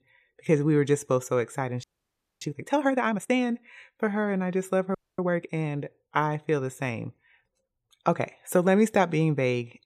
because we were just both so excited. And she was like, Tell her that I'm a stan for her and I just love her work and I feel the same. Okay, so let me stop being vague